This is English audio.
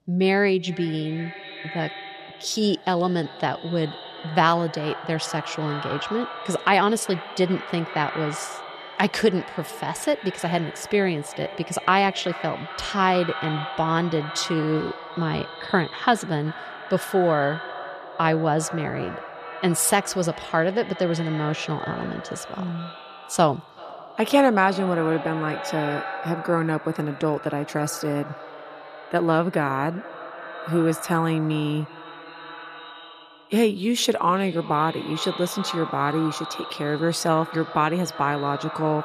marriage being the key element that would. Validate their sexual engagement because I honestly didn't think that was, I couldn't profess it because I hadn't experienced it. Because I actually felt tied and bonded to my current husband before I was married, and sex was a part of it, but there was an emotional element as well. Mm-hmm. So I can't imagine what it would have been like to have grown up with an adult that I trusted that loved God who was telling me. Hey, you should honor your body. You should listen to your body. You should take care of yourself. Your body has biological,